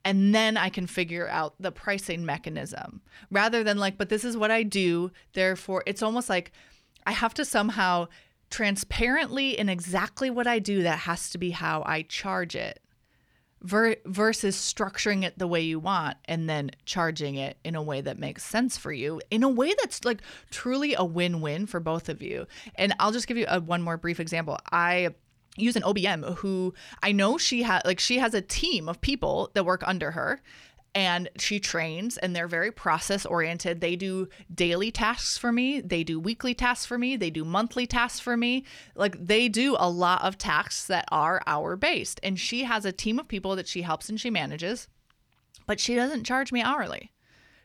And then I can figure out the pricing mechanism rather than like, but this is what I do. Therefore, it's almost like I have to somehow transparently in exactly what I do, that has to be how I charge it versus structuring it the way you want and then charging it in a way that makes sense for you in a way that's like truly a win-win for both of you and I'll just give you a, one more brief example I use an OBM who I know she has like she has a team of people that work under her and she trains and they're very process oriented they do daily tasks for me they do weekly tasks for me they do monthly tasks for me like they do a lot of tasks that are hour based and she has a team of people that she helps and she manages but she doesn't charge me hourly